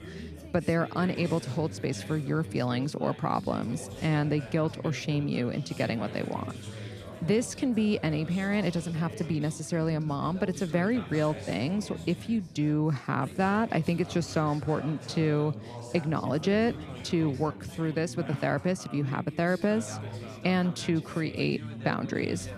but they're unable to hold space for your feelings or problems and they guilt or shame you into getting what they want. This can be any parent, it doesn't have to be necessarily a mom, but it's a very real thing. So if you do have that, I think it's just so important to acknowledge it, to work through this with a the therapist if you have a therapist, and to create boundaries,